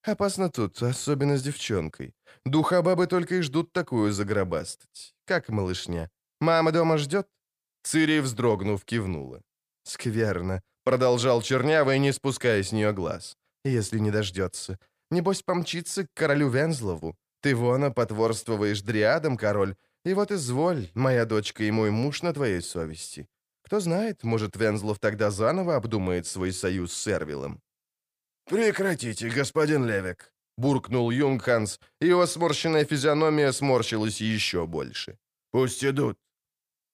«Опасно тут, особенно с девчонкой. Духа бабы только и ждут такую загробастать. Как малышня. Мама дома ждет?» Цири, вздрогнув, кивнула. «Скверно», — продолжал Чернявый, не спуская с нее глаз если не дождется. Небось помчится к королю Вензлову. Ты вон потворствоваешь дриадом, король. И вот изволь, моя дочка и мой муж на твоей совести. Кто знает, может, Вензлов тогда заново обдумает свой союз с Эрвилом. «Прекратите, господин Левик», — буркнул Юнгханс, и его сморщенная физиономия сморщилась еще больше. «Пусть идут».